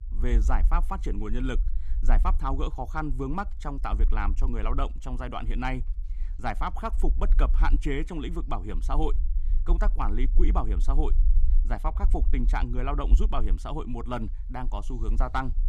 về giải pháp phát triển nguồn nhân lực, giải pháp tháo gỡ khó khăn vướng mắc trong tạo việc làm cho người lao động trong giai đoạn hiện nay, giải pháp khắc phục bất cập hạn chế trong lĩnh vực bảo hiểm xã hội công tác quản lý quỹ bảo hiểm xã hội, giải pháp khắc phục tình trạng người lao động rút bảo hiểm xã hội một lần đang có xu hướng gia tăng.